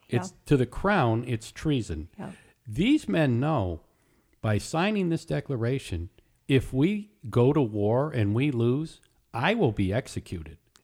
It's to the crown it's treason. Yeah. These men know by signing this declaration, if we go to war and we lose, I will be executed.